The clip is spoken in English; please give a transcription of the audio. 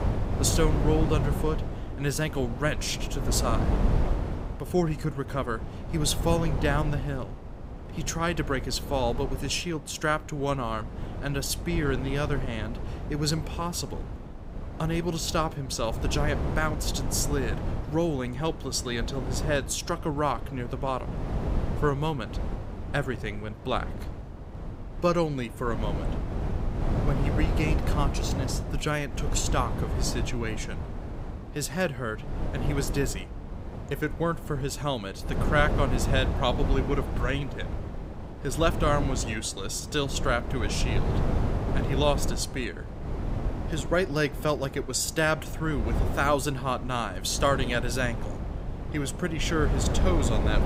The stone rolled underfoot, and his ankle wrenched to the side. Before he could recover, he was falling down the hill. He tried to break his fall, but with his shield strapped to one arm and a spear in the other hand, it was impossible. Unable to stop himself, the giant bounced and slid, rolling helplessly until his head struck a rock near the bottom. For a moment, everything went black. But only for a moment. When he regained consciousness, the giant took stock of his situation. His head hurt, and he was dizzy. If it weren't for his helmet the crack on his head probably would have brained him his left arm was useless still strapped to his shield and he lost his spear his right leg felt like it was stabbed through with a thousand hot knives starting at his ankle he was pretty sure his toes on that